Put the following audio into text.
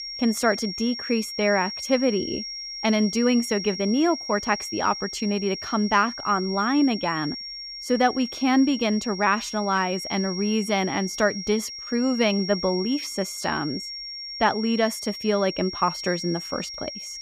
can start to decrease their activity. And in doing so, give the neocortex the opportunity to come back online again so that we can begin to rationalize and reason and start disproving the belief systems that lead us to feel like imposters in the first place.